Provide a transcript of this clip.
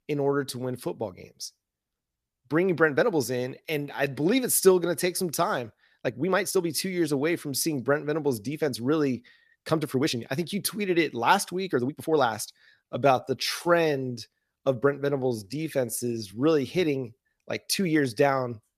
in order to win football games. Bringing Brent Venables in, and I believe it's still going to take some time. Like we might still be two years away from seeing Brent Venables' defense really. Come to fruition. I think you tweeted it last week or the week before last about the trend of Brent Venables' defenses really hitting like two years down